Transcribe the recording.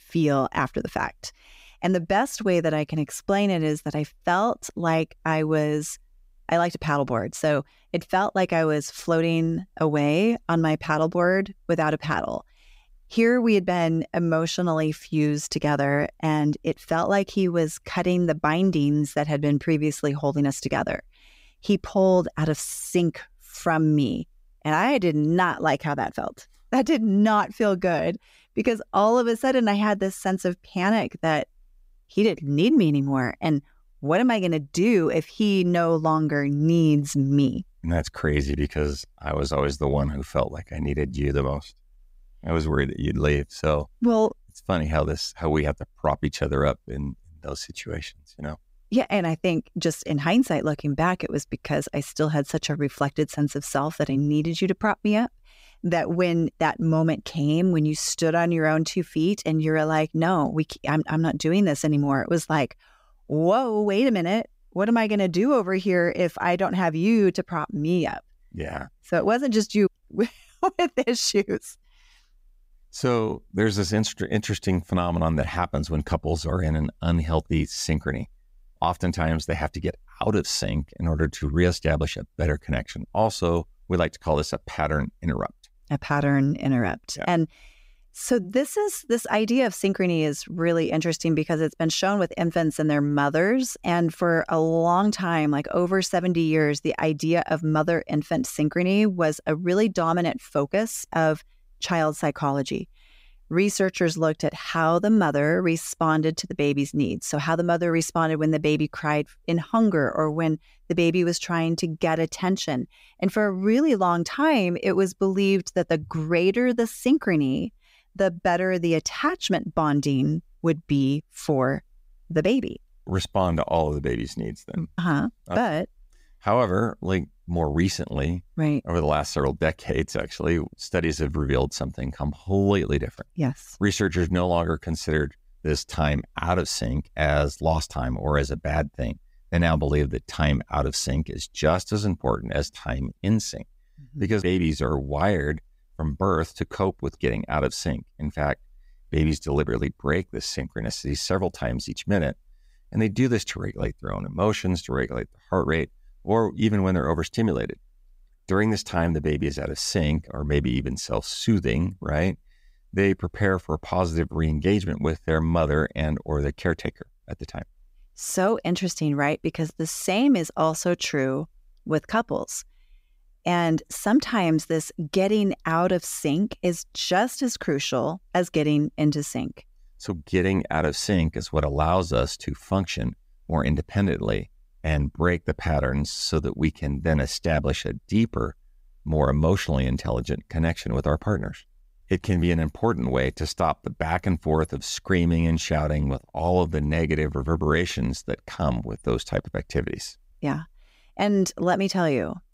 feel after the fact. And the best way that I can explain it is that I felt like I was i liked a paddleboard so it felt like i was floating away on my paddleboard without a paddle here we had been emotionally fused together and it felt like he was cutting the bindings that had been previously holding us together he pulled out of sync from me and i did not like how that felt that did not feel good because all of a sudden i had this sense of panic that he didn't need me anymore and what am I going to do if he no longer needs me? And that's crazy because I was always the one who felt like I needed you the most. I was worried that you'd leave. So Well, it's funny how this how we have to prop each other up in those situations, you know. Yeah, and I think just in hindsight looking back it was because I still had such a reflected sense of self that I needed you to prop me up that when that moment came when you stood on your own two feet and you're like, "No, we I'm I'm not doing this anymore." It was like Whoa, wait a minute. What am I going to do over here if I don't have you to prop me up? Yeah. So it wasn't just you with issues. So there's this interesting phenomenon that happens when couples are in an unhealthy synchrony. Oftentimes they have to get out of sync in order to reestablish a better connection. Also, we like to call this a pattern interrupt. A pattern interrupt. Yeah. And so, this is this idea of synchrony is really interesting because it's been shown with infants and their mothers. And for a long time, like over 70 years, the idea of mother infant synchrony was a really dominant focus of child psychology. Researchers looked at how the mother responded to the baby's needs. So, how the mother responded when the baby cried in hunger or when the baby was trying to get attention. And for a really long time, it was believed that the greater the synchrony, the better the attachment bonding would be for the baby. Respond to all of the baby's needs then. Uh-huh. But uh, however, like more recently, right. Over the last several decades actually, studies have revealed something completely different. Yes. Researchers no longer considered this time out of sync as lost time or as a bad thing. They now believe that time out of sync is just as important as time in sync. Mm-hmm. Because babies are wired from birth to cope with getting out of sync. In fact, babies deliberately break this synchronicity several times each minute. And they do this to regulate their own emotions, to regulate the heart rate, or even when they're overstimulated. During this time the baby is out of sync or maybe even self-soothing, right? They prepare for a positive re-engagement with their mother and or the caretaker at the time. So interesting, right? Because the same is also true with couples and sometimes this getting out of sync is just as crucial as getting into sync so getting out of sync is what allows us to function more independently and break the patterns so that we can then establish a deeper more emotionally intelligent connection with our partners it can be an important way to stop the back and forth of screaming and shouting with all of the negative reverberations that come with those type of activities yeah and let me tell you,